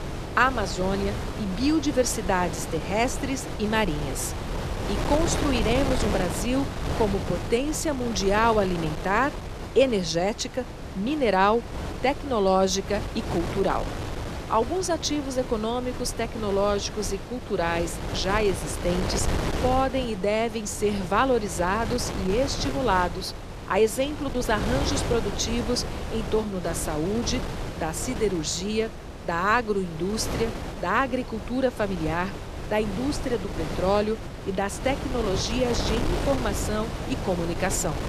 Amazônia e biodiversidades terrestres e marinhas. E construiremos um Brasil como potência mundial alimentar. Energética, mineral, tecnológica e cultural. Alguns ativos econômicos, tecnológicos e culturais já existentes podem e devem ser valorizados e estimulados, a exemplo dos arranjos produtivos em torno da saúde, da siderurgia, da agroindústria, da agricultura familiar, da indústria do petróleo e das tecnologias de informação e comunicação.